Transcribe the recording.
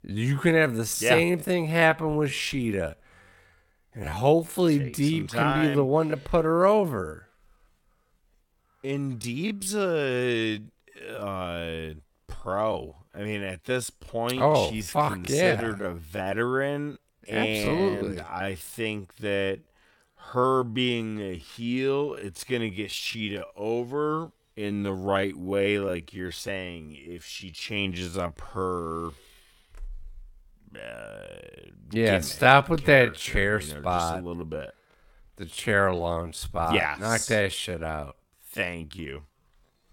You can have the same yep. thing happen with Sheeta, and hopefully, Deep can be the one to put her over. And Deep's a, a pro. I mean, at this point, oh, she's fuck, considered yeah. a veteran. Absolutely, and I think that. Her being a heel, it's gonna get Sheeta over in the right way, like you're saying. If she changes up her, uh, yeah, gimmick. stop with that care, chair you know, spot just a little bit. The chair alone spot, yes. knock that shit out. Thank you.